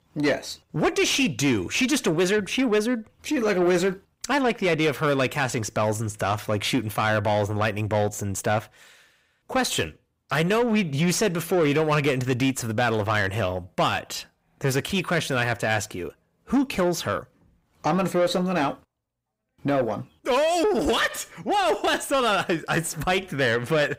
Yes. What does she do? She just a wizard? She a wizard? She like a wizard. I like the idea of her like casting spells and stuff, like shooting fireballs and lightning bolts and stuff. Question. I know we you said before you don't want to get into the deets of the Battle of Iron Hill, but there's a key question I have to ask you. Who kills her? I'm gonna throw something out. No one oh what what I, I spiked there but